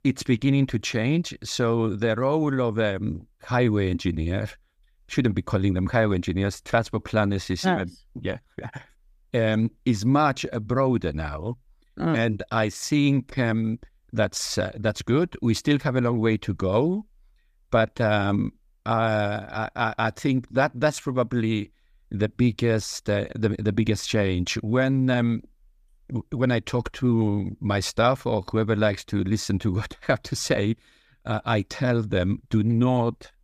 It's beginning to change. So the role of a um, highway engineer shouldn't be calling them highway engineers. Transport planners is yeah, yeah um, is much broader now, mm. and I think um, that's uh, that's good. We still have a long way to go, but um, I, I, I think that that's probably the biggest uh, the the biggest change when. Um, when I talk to my staff or whoever likes to listen to what I have to say, uh, I tell them, do not